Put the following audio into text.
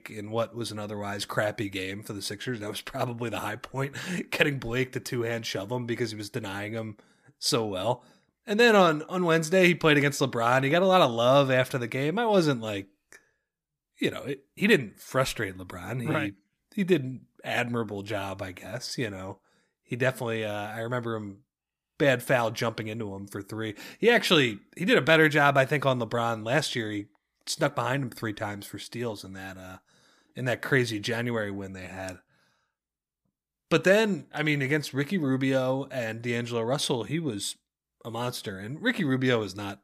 in what was an otherwise crappy game for the Sixers. That was probably the high point getting Blake to two hand shove him because he was denying him so well. And then on, on Wednesday, he played against LeBron. He got a lot of love after the game. I wasn't like, you know, it, he didn't frustrate LeBron. He, right. he did an admirable job, I guess, you know, he definitely, uh, I remember him bad foul jumping into him for three. He actually, he did a better job, I think, on LeBron last year. He Snuck behind him three times for steals in that uh, in that crazy January win they had, but then I mean against Ricky Rubio and D'Angelo Russell, he was a monster. And Ricky Rubio is not